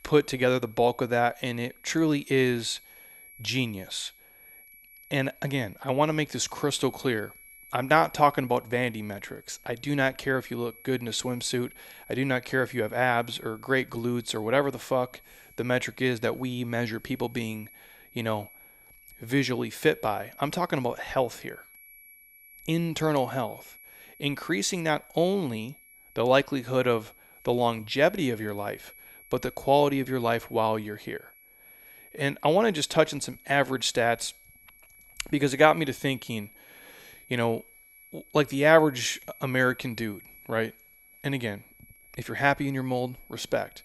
put together the bulk of that and it truly is genius. And again, I want to make this crystal clear. I'm not talking about vanity metrics. I do not care if you look good in a swimsuit. I do not care if you have abs or great glutes or whatever the fuck the metric is that we measure people being, you know, visually fit by. I'm talking about health here, internal health. Increasing not only the likelihood of the longevity of your life, but the quality of your life while you're here. And I want to just touch on some average stats because it got me to thinking, you know, like the average American dude, right? And again, if you're happy in your mold, respect.